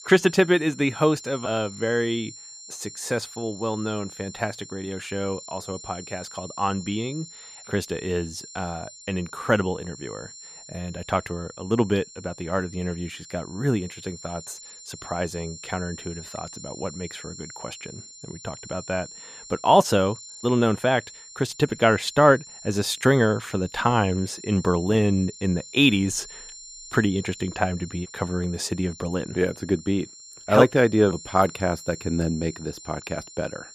Krista Tippett is the host of a very successful, well known, fantastic radio show, also a podcast called On Being. Krista is uh, an incredible interviewer. And I talked to her a little bit about the art of the interview. She's got really interesting thoughts, surprising, counterintuitive thoughts about what makes for a good question. And we talked about that. But also, little known fact Krista Tippett got her start as a stringer for the Times in Berlin in the 80s pretty interesting time to be covering the city of berlin yeah it's a good beat i help. like the idea of a podcast that can then make this podcast better